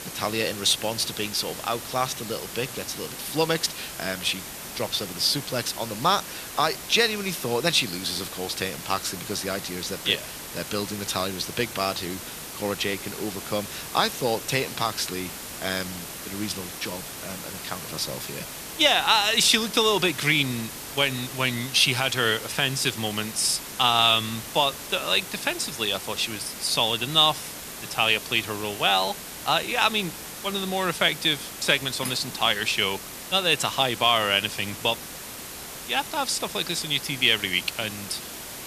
Natalia, in response to being sort of outclassed a little bit, gets a little bit flummoxed. and um, she drops up with a suplex on the mat. I genuinely thought, and then she loses, of course, Tate and Paxley, because the idea is that they're, yeah. they're building Natalia as the big bad who Cora J can overcome. I thought Tate and Paxley. Um, did a reasonable job, um, an account of herself here. Yeah, uh, she looked a little bit green when when she had her offensive moments. Um, but the, like defensively, I thought she was solid enough. Natalia played her role well. Uh, yeah, I mean one of the more effective segments on this entire show. Not that it's a high bar or anything, but you have to have stuff like this on your TV every week and.